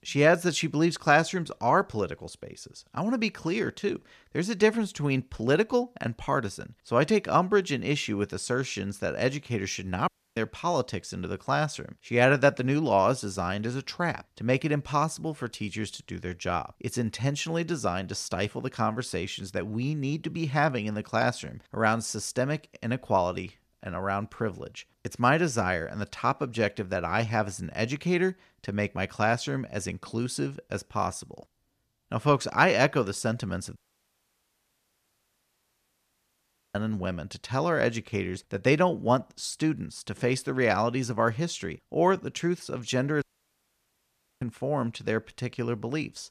She adds that she believes classrooms are political spaces. I want to be clear, too. There's a difference between political and partisan, so I take umbrage and issue with assertions that educators should not their politics into the classroom. She added that the new law is designed as a trap to make it impossible for teachers to do their job. It's intentionally designed to stifle the conversations that we need to be having in the classroom around systemic inequality. And around privilege. It's my desire and the top objective that I have as an educator to make my classroom as inclusive as possible. Now, folks, I echo the sentiments of this men and women to tell our educators that they don't want students to face the realities of our history or the truths of gender and conform to their particular beliefs?